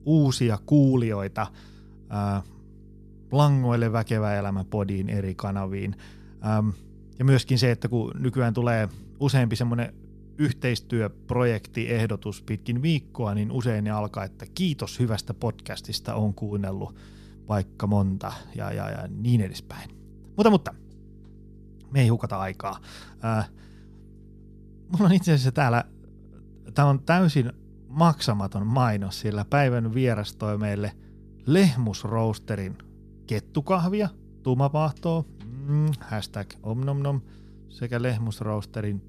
uusia kuulijoita ä, langoille väkevä elämä podiin eri kanaviin. Äm, ja myöskin se, että kun nykyään tulee useampi semmoinen yhteistyöprojekti-ehdotus pitkin viikkoa, niin usein ne alkaa, että kiitos hyvästä podcastista, on kuunnellut vaikka monta ja, ja, ja niin edespäin. Mutta, mutta, me ei hukata aikaa. Äh, mulla on itse asiassa täällä, tämä on täysin maksamaton mainos, sillä päivän vieras toi meille lehmusrousterin kettukahvia, tumapahtoa, mm, hashtag omnomnom, sekä lehmusrousterin.